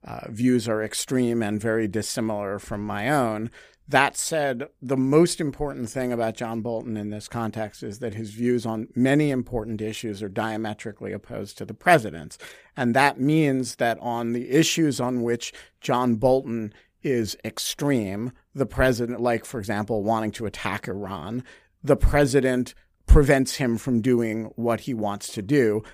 views are extreme and very dissimilar from my own that said the most important thing about john bolton in this context is that his views on many important issues are diametrically opposed to the president's and that means that on the issues on which john bolton is extreme, the president, like for example, wanting to attack Iran, the president prevents him from doing what he wants to do.